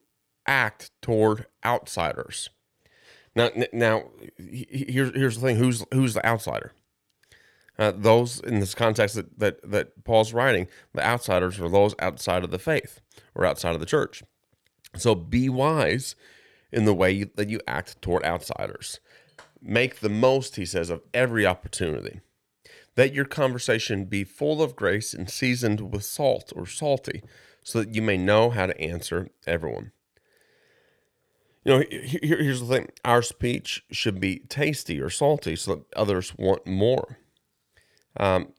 act toward outsiders now now he, he, here's here's the thing who's who's the outsider uh, those in this context that, that that paul's writing the outsiders are those outside of the faith or outside of the church so be wise in the way that you act toward outsiders, make the most, he says, of every opportunity. Let your conversation be full of grace and seasoned with salt or salty, so that you may know how to answer everyone. You know, here's the thing our speech should be tasty or salty so that others want more. Um, uh,